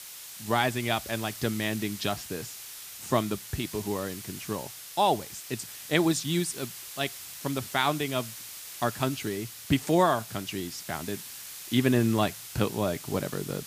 rising up and like demanding justice from the people who are in control, always it's it was used uh, like from the founding of our country before our country's founded, even in like like whatever the